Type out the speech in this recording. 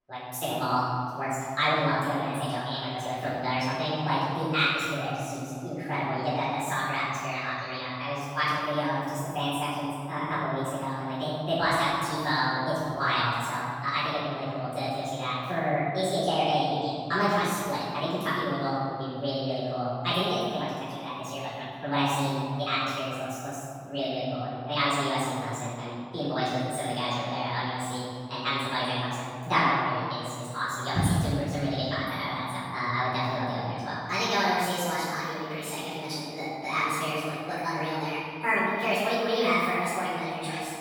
like stick and ball, Sports. I would love to go to an SHL game, like go see like Frölunda or something. Like the atmosphere there just seems incredible. You get that that soccer atmosphere in a hockey arena. I was watching a video of just the fan sections uh, a couple of weeks ago, and like they they bust out the tifo. It's wild. So uh, I think it would be really cool to to go see that for aCHA or AAU game. I'm like kind of split. I think Kentucky Louisville would be really really cool. I didn't get to pay much attention to that this year, but from, from what I've seen, the atmosphere just looks looks really really cool. And I mean, obviously USC Clemson. I mean, being boys with, with some of the guys over there on USC and having some buddies at Clemson, that rivalry is is awesome. You always get some some really good content out of that. So uh, I would definitely love to go there as well. I think going overseas to watch some hockey would be pretty sick. Like you mentioned, the the atmospheres look, look unreal there herm i'm, I'm curious what do, you, what do you have for a sporting event of your choice